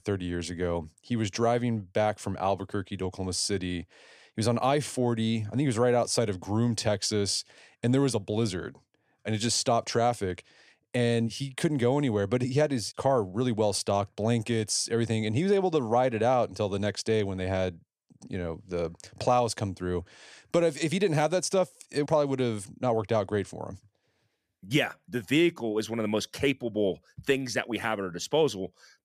30 years ago. He was driving back from Albuquerque to Oklahoma City. He was on I 40, I think he was right outside of Groom, Texas, and there was a blizzard and it just stopped traffic and he couldn't go anywhere but he had his car really well stocked blankets everything and he was able to ride it out until the next day when they had you know the plows come through but if, if he didn't have that stuff it probably would have not worked out great for him yeah the vehicle is one of the most capable things that we have at our disposal